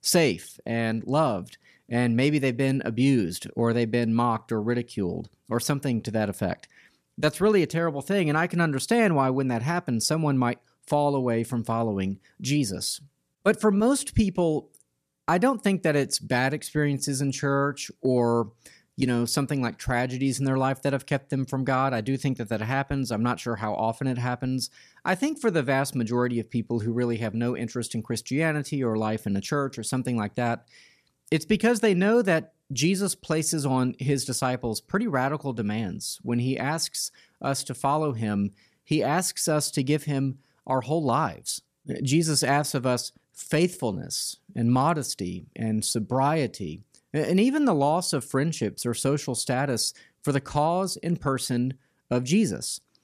safe and loved and maybe they've been abused or they've been mocked or ridiculed or something to that effect. That's really a terrible thing and I can understand why when that happens someone might fall away from following Jesus. But for most people I don't think that it's bad experiences in church or you know something like tragedies in their life that have kept them from God. I do think that that happens. I'm not sure how often it happens. I think for the vast majority of people who really have no interest in Christianity or life in a church or something like that it's because they know that Jesus places on his disciples pretty radical demands. When he asks us to follow him, he asks us to give him our whole lives. Jesus asks of us faithfulness and modesty and sobriety, and even the loss of friendships or social status for the cause and person of Jesus.